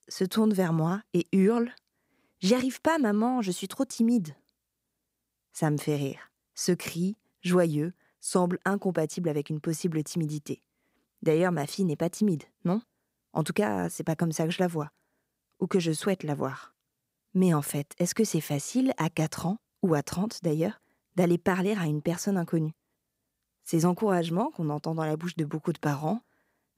se tourne vers moi et hurle J'y arrive pas, maman, je suis trop timide Ça me fait rire. Ce cri, joyeux, semble incompatible avec une possible timidité. D'ailleurs, ma fille n'est pas timide, non En tout cas, c'est pas comme ça que je la vois, ou que je souhaite la voir. Mais en fait, est-ce que c'est facile à 4 ans, ou à 30 d'ailleurs d'aller parler à une personne inconnue. Ces encouragements qu'on entend dans la bouche de beaucoup de parents,